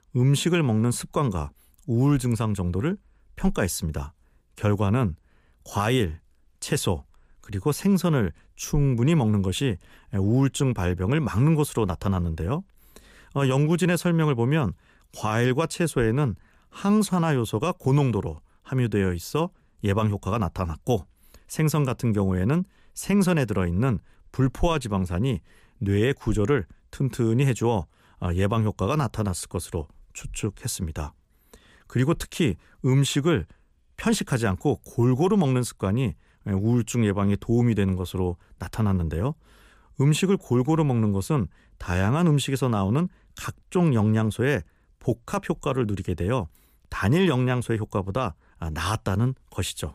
음식을 먹는 습관과 우울 증상 정도를 평가했습니다. 결과는 과일, 채소 그리고 생선을 충분히 먹는 것이 우울증 발병을 막는 것으로 나타났는데요. 어 연구진의 설명을 보면 과일과 채소에는 항산화 요소가 고농도로 함유되어 있어 예방 효과가 나타났고 생선 같은 경우에는 생선에 들어 있는 불포화 지방산이 뇌의 구조를 튼튼히 해주어 예방 효과가 나타났을 것으로 추측했습니다. 그리고 특히 음식을 편식하지 않고 골고루 먹는 습관이 우울증 예방에 도움이 되는 것으로 나타났는데요. 음식을 골고루 먹는 것은 다양한 음식에서 나오는 각종 영양소의 복합 효과를 누리게 되어. 단일 영양소의 효과보다 나았다는 것이죠.